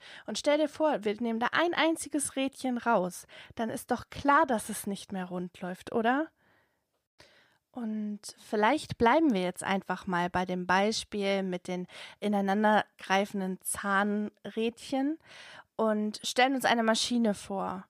Und stell dir vor, wir nehmen da ein einziges Rädchen raus. Dann ist doch klar, dass es nicht mehr rund läuft, oder? Und vielleicht bleiben wir jetzt einfach mal bei dem Beispiel mit den ineinandergreifenden Zahnrädchen und stellen uns eine Maschine vor.